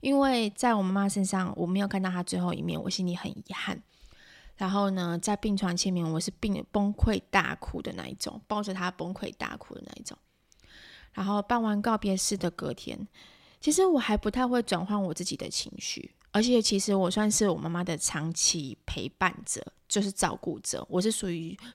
因为在我妈妈身上我没有看到她最后一面，我心里很遗憾。然后呢，在病床前面，我是病崩溃大哭的那一种，抱着她崩溃大哭的那一种。然后办完告别式的隔天，其实我还不太会转换我自己的情绪，而且其实我算是我妈妈的长期陪伴者，就是照顾者，我是属于